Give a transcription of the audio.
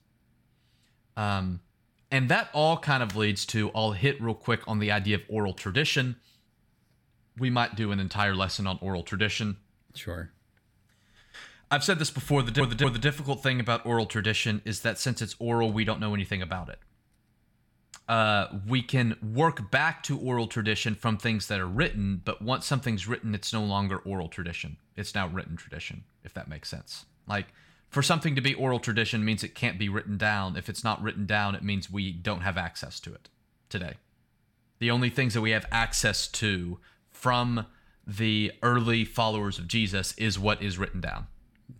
Um, and that all kind of leads to I'll hit real quick on the idea of oral tradition. We might do an entire lesson on oral tradition. Sure. I've said this before the difficult thing about oral tradition is that since it's oral, we don't know anything about it. Uh, we can work back to oral tradition from things that are written, but once something's written, it's no longer oral tradition. It's now written tradition, if that makes sense. Like, for something to be oral tradition means it can't be written down. If it's not written down, it means we don't have access to it today. The only things that we have access to from the early followers of Jesus is what is written down.